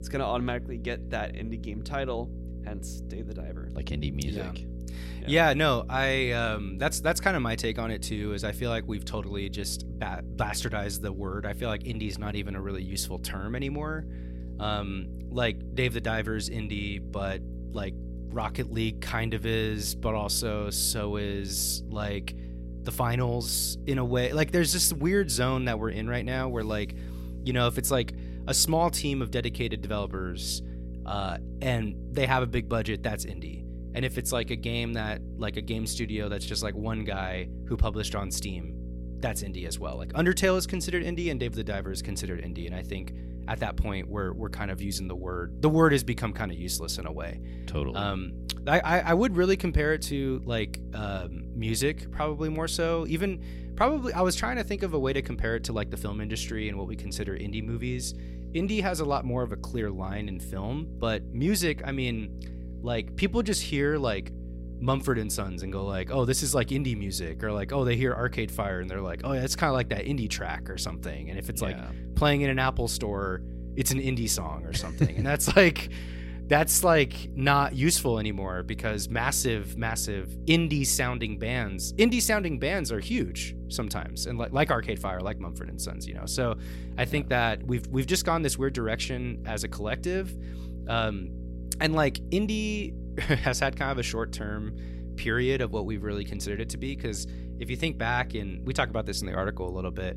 going to automatically get that indie game title hence dave the diver like indie music yeah, yeah. yeah no i um that's that's kind of my take on it too is i feel like we've totally just bat- bastardized the word i feel like indie is not even a really useful term anymore um like dave the Diver is indie but like Rocket League kind of is, but also so is like the finals in a way. Like there's this weird zone that we're in right now where like you know, if it's like a small team of dedicated developers uh and they have a big budget that's indie. And if it's like a game that like a game studio that's just like one guy who published on Steam, that's indie as well. Like Undertale is considered indie and Dave the Diver is considered indie and I think at that point, we're we're kind of using the word. The word has become kind of useless in a way. Totally. Um, I I would really compare it to like um, music, probably more so. Even probably I was trying to think of a way to compare it to like the film industry and what we consider indie movies. Indie has a lot more of a clear line in film, but music. I mean, like people just hear like mumford and & sons and go like oh this is like indie music or like oh they hear arcade fire and they're like oh yeah it's kind of like that indie track or something and if it's yeah. like playing in an apple store it's an indie song or something and that's like that's like not useful anymore because massive massive indie sounding bands indie sounding bands are huge sometimes and like, like arcade fire like mumford & sons you know so i yeah. think that we've we've just gone this weird direction as a collective um and like indie has had kind of a short term period of what we've really considered it to be because if you think back and we talk about this in the article a little bit,